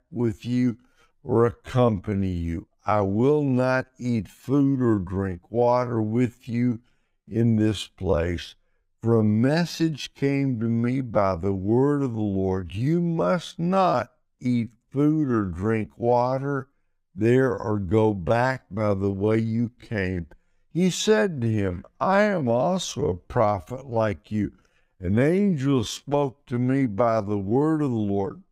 with you or accompany you. I will not eat food or drink water with you in this place. For a message came to me by the word of the Lord. You must not eat food or drink water there or go back by the way you came. He said to him, I am also a prophet like you. An angel spoke to me by the word of the Lord.